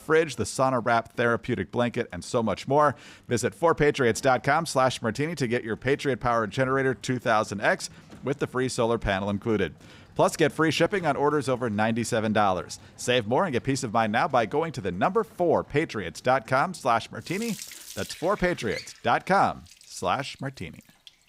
Fridge, the Sauna Wrap Therapeutic Blanket, and so much more. Visit 4 slash martini to get your Patriot Power Generator 2000X with the free solar panel included plus get free shipping on orders over $97 save more and get peace of mind now by going to the number four patriots.com slash martini that's four patriots.com slash martini